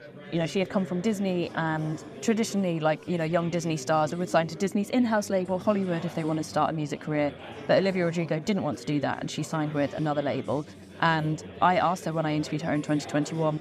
You know, she had come from Disney, and traditionally, like you know, young Disney stars would sign to Disney's in-house label, Hollywood, if they want to start a music career. But Olivia Rodrigo didn't want to do that, and she signed with another label. And I asked her when I interviewed her in